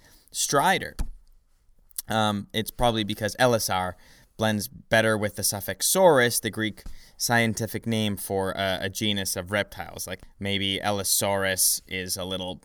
Strider. Um, it's probably because Elisar blends better with the suffix sorus, the Greek scientific name for uh, a genus of reptiles. Like maybe Elasaurus is a little